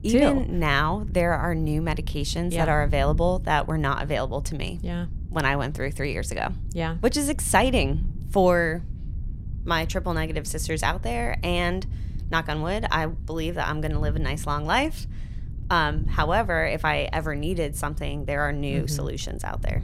Even too. now there are new medications yeah. that are available that were not available to me. Yeah. When I went through three years ago. Yeah. Which is exciting for my triple negative sisters out there and knock on wood i believe that i'm going to live a nice long life um, however if i ever needed something there are new mm-hmm. solutions out there